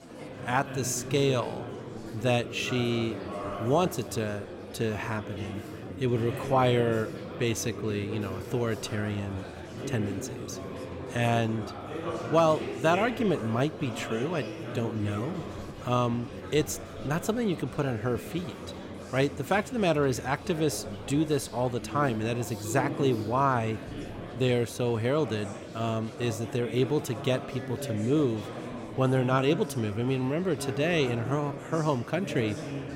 at the scale that she Wants it to to happen in it would require basically you know authoritarian tendencies and while that argument might be true I don't know um, it's not something you can put on her feet right the fact of the matter is activists do this all the time and that is exactly why they're so heralded um, is that they're able to get people to move when they're not able to move I mean remember today in her her home country.